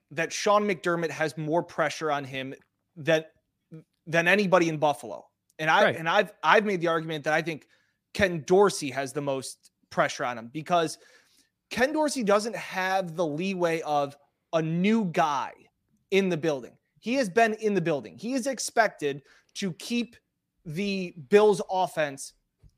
that Sean McDermott has more pressure on him than, than anybody in Buffalo. And I right. and I've I've made the argument that I think Ken Dorsey has the most pressure on him because Ken Dorsey doesn't have the leeway of a new guy in the building. He has been in the building, he is expected to keep the Bill's offense